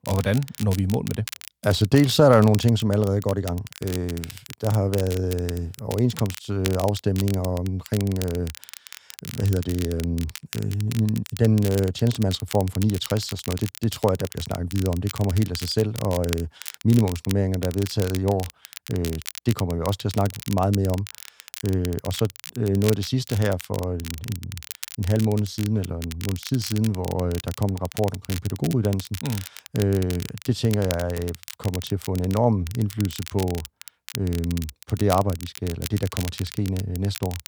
og hvordan når vi i mål med det? Altså dels er der jo nogle ting, som er allerede er godt i gang. Øh, der har været øh, overenskomstafstemninger øh, omkring øh, hvad hedder det, øh, den øh, tjenestemandsreform fra 69 og sådan noget. Det, det tror jeg, der bliver snakket videre om. Det kommer helt af sig selv, og øh, minimumsnummeringer, der er vedtaget i år, øh, det kommer vi også til at snakke meget mere om. Øh, og så øh, noget af det sidste her for en... en en halv måned siden, eller en måneds tid siden, hvor øh, der kom en rapport omkring pædagoguddannelsen. Mm. Øh, det tænker jeg, jeg kommer til at få en enorm indflydelse på, øh, på det arbejde, vi skal, eller det, der kommer til at ske næ- næste år.